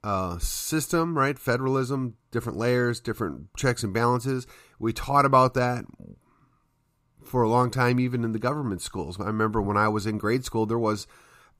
system, right? Federalism, different layers, different checks and balances. We taught about that for a long time, even in the government schools. I remember when I was in grade school, there was